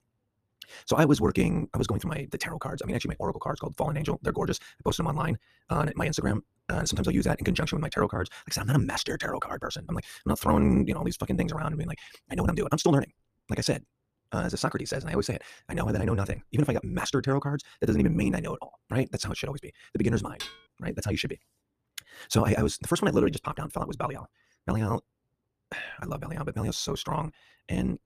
so i was working i was going through my the tarot cards i mean actually my oracle cards called fallen angel they're gorgeous i posted them online on my instagram uh, and sometimes I'll use that in conjunction with my tarot cards. Like I said, I'm not a master tarot card person. I'm like, I'm not throwing, you know, all these fucking things around and being like, I know what I'm doing. I'm still learning. Like I said, uh, as a Socrates says, and I always say it, I know that I know nothing. Even if I got master tarot cards, that doesn't even mean I know it all, right? That's how it should always be. The beginner's mind, right? That's how you should be. So, I, I was the first one I literally just popped out and fell out was Balliol. Balliol, I love Balliol, but Balliol so strong. And